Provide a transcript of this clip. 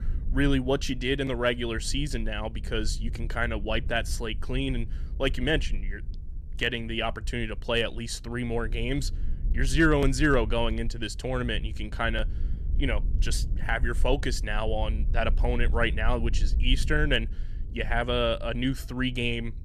really what you did in the regular season now because you can kind of wipe that slate clean. And like you mentioned, you're getting the opportunity to play at least three more games you're zero and zero going into this tournament and you can kind of you know just have your focus now on that opponent right now which is eastern and you have a, a new three game